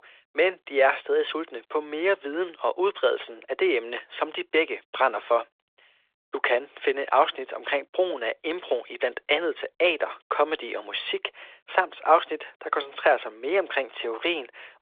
men de er stadig sultne på mere viden og udbredelsen af det emne, som de begge brænder for. Du kan finde afsnit omkring brugen af impro i blandt andet teater, comedy og musik, samt afsnit, der koncentrerer sig mere omkring teorien